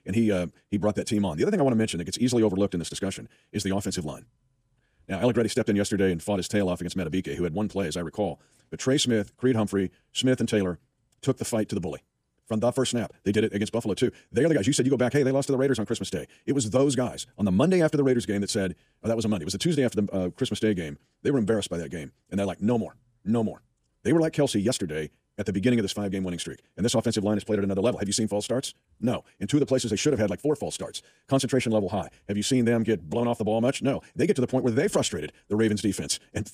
And he, uh, he brought that team on. The other thing I want to mention that gets easily overlooked in this discussion is the offensive line. Now, Allegretti stepped in yesterday and fought his tail off against Metabike, who had one play, as I recall. But Trey Smith, Creed Humphrey, Smith, and Taylor took the fight to the bully from the first snap. They did it against Buffalo, too. They are the guys you said you go back. Hey, they lost to the Raiders on Christmas Day. It was those guys on the Monday after the Raiders game that said, "Oh, that was a Monday." It was the Tuesday after the uh, Christmas Day game. They were embarrassed by that game, and they're like, "No more." No more. They were like Kelsey yesterday at the beginning of this five game winning streak. And this offensive line has played at another level. Have you seen false starts? No. In two of the places, they should have had like four false starts. Concentration level high. Have you seen them get blown off the ball much? No. They get to the point where they frustrated the Ravens defense and